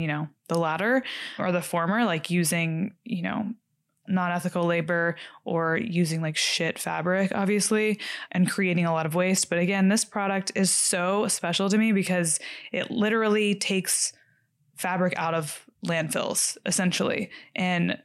you know the latter or the former, like using you know non ethical labor or using like shit fabric, obviously, and creating a lot of waste. But again, this product is so special to me because it literally takes fabric out of landfills, essentially, and.